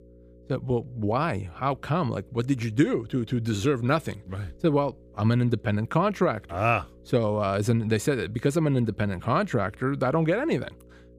I said, well, why? How come? Like, what did you do to to deserve nothing? Right. I said, well, I'm an independent contractor. Ah. So uh, as in they said, because I'm an independent contractor, I don't get anything.